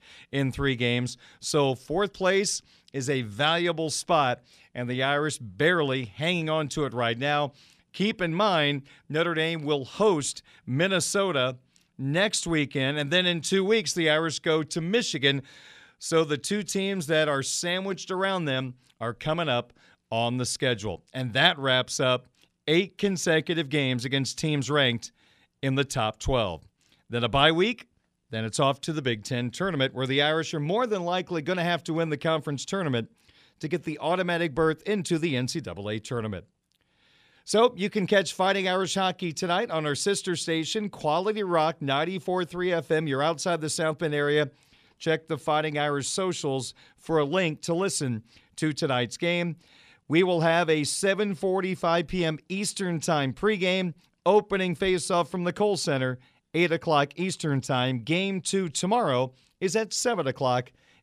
in three games. So, fourth place is a valuable spot, and the Irish barely hanging on to it right now. Keep in mind, Notre Dame will host Minnesota next weekend, and then in two weeks, the Irish go to Michigan. So, the two teams that are sandwiched around them are coming up on the schedule. And that wraps up eight consecutive games against teams ranked in the top 12. Then, a bye week, then it's off to the Big Ten tournament, where the Irish are more than likely going to have to win the conference tournament to get the automatic berth into the NCAA tournament. So, you can catch Fighting Irish Hockey tonight on our sister station, Quality Rock 94.3 FM. You're outside the South Bend area. Check the Fighting Irish socials for a link to listen to tonight's game. We will have a 7:45 p.m. Eastern Time pregame opening faceoff from the Kohl Center. 8 o'clock Eastern Time. Game two tomorrow is at 7 o'clock